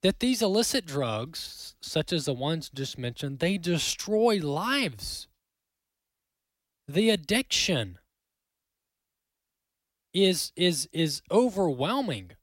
that these illicit drugs such as the ones just mentioned they destroy lives the addiction is is is overwhelming